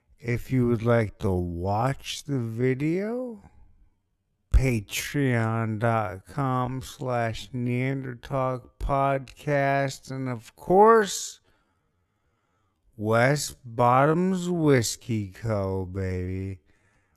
If you would like to watch the video, patreon.com slash Neanderthal podcast, and of course, West Bottoms Whiskey Co., baby.